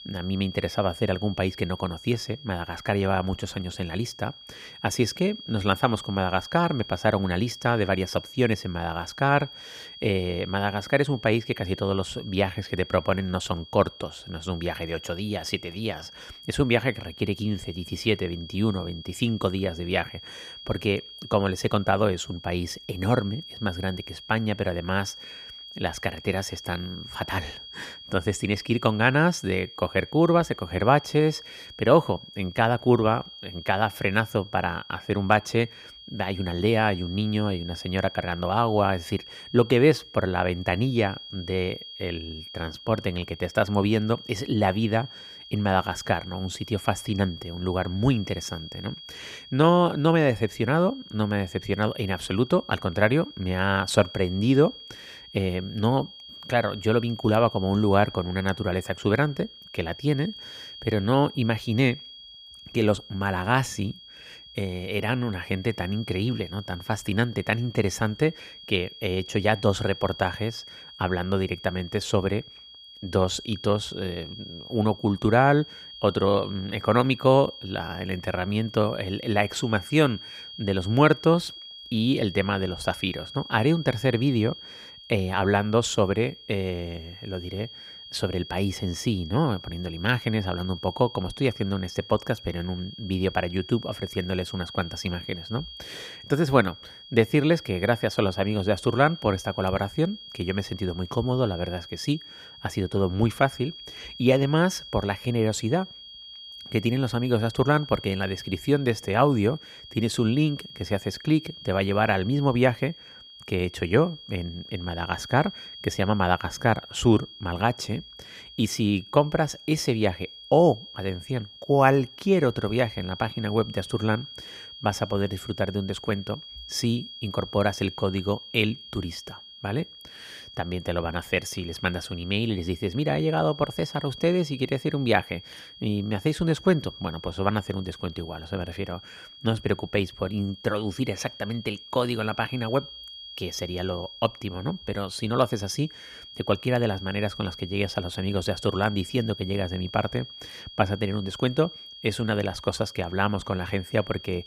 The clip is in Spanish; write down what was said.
a mí me interesaba hacer algún país que no conociese. Madagascar llevaba muchos años en la lista. Así es que nos lanzamos con Madagascar. Me pasaron una lista de varias opciones en Madagascar. Eh, Madagascar es un país que casi todos los viajes que te proponen no son cortos. No es un viaje de 8 días, 7 días. Es un viaje que requiere 15, 17, 21, 25 días de viaje. Porque, como les he contado, es un país enorme. Es más grande que España, pero además las carreteras están fatal. Entonces tienes que ir con ganas de coger curvas, de coger baches, pero ojo, en cada curva, en cada frenazo para hacer un bache hay una aldea, hay un niño, hay una señora cargando agua, es decir, lo que ves por la ventanilla del de transporte en el que te estás moviendo es la vida en Madagascar, ¿no? Un sitio fascinante, un lugar muy interesante, ¿no? No, no me ha decepcionado, no me ha decepcionado en absoluto, al contrario, me ha sorprendido. Eh, no, claro, yo lo vinculaba como un lugar con una naturaleza exuberante, que la tiene, pero no imaginé que los malagasy eh, eran una gente tan increíble, no tan fascinante, tan interesante que he hecho ya dos reportajes hablando directamente sobre dos hitos: eh, uno cultural, otro económico, la, el enterramiento, el, la exhumación de los muertos y el tema de los zafiros. No haré un tercer vídeo. Eh, hablando sobre eh, lo diré sobre el país en sí no poniendo imágenes hablando un poco como estoy haciendo en este podcast pero en un vídeo para YouTube ofreciéndoles unas cuantas imágenes no entonces bueno decirles que gracias a los amigos de Asturlan por esta colaboración que yo me he sentido muy cómodo la verdad es que sí ha sido todo muy fácil y además por la generosidad que tienen los amigos de Asturlan porque en la descripción de este audio tienes un link que si haces clic te va a llevar al mismo viaje que he hecho yo en, en Madagascar que se llama Madagascar Sur Malgache. Y si compras ese viaje o oh, atención, cualquier otro viaje en la página web de Asturlan, vas a poder disfrutar de un descuento si incorporas el código El Turista. Vale, también te lo van a hacer si les mandas un email y les dices, Mira, he llegado por César a ustedes y quiere hacer un viaje y me hacéis un descuento. Bueno, pues os van a hacer un descuento igual. O sea, me refiero, no os preocupéis por introducir exactamente el código en la página web que sería lo óptimo, ¿no? Pero si no lo haces así, de cualquiera de las maneras con las que llegues a los amigos de Asturlan diciendo que llegas de mi parte, vas a tener un descuento. Es una de las cosas que hablamos con la agencia porque